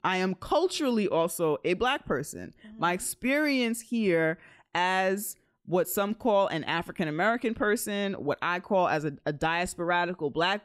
I am culturally also a Black person. Mm-hmm. My experience here, as what some call an African American person, what I call as a, a diasporatical Black